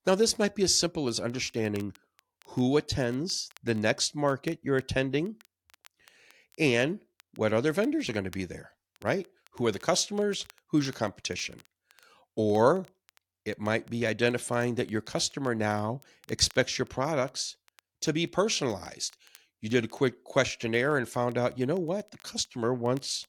Now, this might be as simple as understanding who attends the next market you're attending and what other vendors are going to be there, right? Who are the customers? Who's your competition? Or it might be identifying that your customer now expects your products to be personalized. You did a quick questionnaire and found out you know what? The customer wants,